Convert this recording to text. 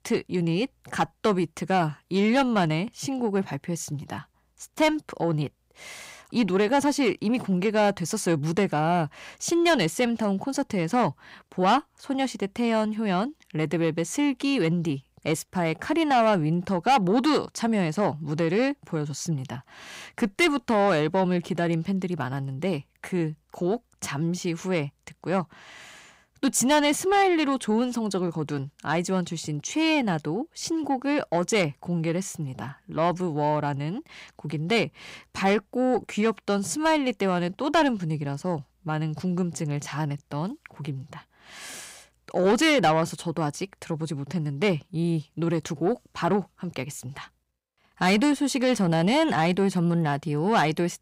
유닛 갓더비트가 1년 만에 신곡을 발표했습니다. 스탬프 온잇 이 노래가 사실 이미 공개가 됐었어요, 무대가. 신년 SM타운 콘서트에서, 보아, 소녀시대 태연, 효연, 레드벨벳 슬기, 웬디, 에스파의 카리나와 윈터가 모두 참여해서 무대를 보여줬습니다. 그때부터 앨범을 기다린 팬들이 많았는데, 그곡 잠시 후에 듣고요. 또 지난해 스마일리로 좋은 성적을 거둔 아이즈원 출신 최애나도 신곡을 어제 공개를 했습니다. Love War라는 곡인데 밝고 귀엽던 스마일리 때와는 또 다른 분위기라서 많은 궁금증을 자아냈던 곡입니다. 어제 나와서 저도 아직 들어보지 못했는데 이 노래 두곡 바로 함께 하겠습니다. 아이돌 소식을 전하는 아이돌 전문 라디오 아이돌